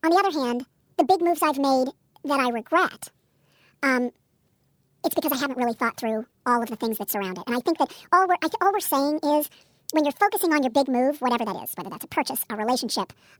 On the other hand, the big moves I've made that I regret, um, it's because I haven't really thought through all of the things that surround it, and I think that all we're I th- all we're saying is. When you're focusing on your big move, whatever that is, whether that's a purchase, a relationship,